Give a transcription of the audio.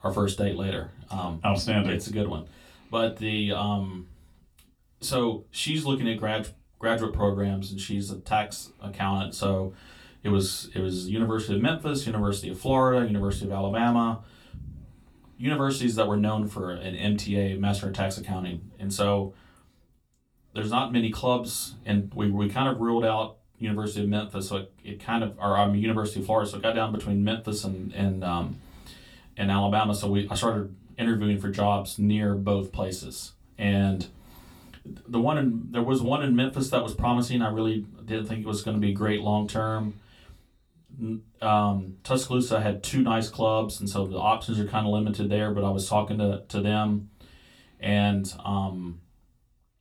our first date later. Um, Outstanding. It's a good one. But the um, so she's looking at grad graduate programs, and she's a tax accountant. So it was it was University of Memphis, University of Florida, University of Alabama, universities that were known for an MTA Master of Tax Accounting, and so there's not many clubs and we we kind of ruled out University of Memphis so it, it kind of or I'm University of Florida so it got down between Memphis and and um and Alabama so we I started interviewing for jobs near both places and the one in, there was one in Memphis that was promising I really didn't think it was going to be great long term um Tuscaloosa had two nice clubs and so the options are kind of limited there but I was talking to to them and um